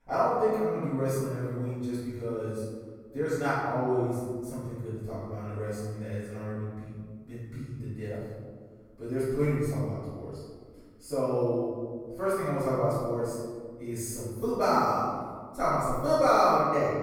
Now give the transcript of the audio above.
I don't think I'm gonna do wrestling every week just because there's not always something good to talk about in wrestling that hasn't already been beaten to death. But there's plenty to talk about in sports. So the first thing I want to talk about in sports is some football. I'm talking about some football today,